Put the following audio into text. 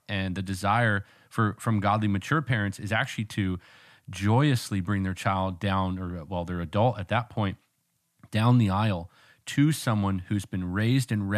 and the desire for, from godly mature parents is actually to joyously bring their child down or well they're adult at that point down the aisle to someone who's been raised and